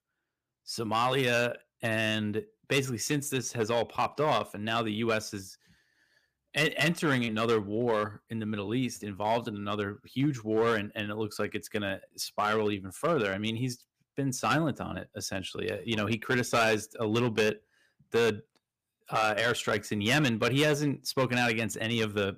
Somalia. And basically, since this has all popped off, and now the U.S. is en- entering another war in the Middle East, involved in another huge war, and, and it looks like it's going to spiral even further. I mean, he's been silent on it, essentially. You know, he criticized a little bit the uh airstrikes in Yemen but he hasn't spoken out against any of the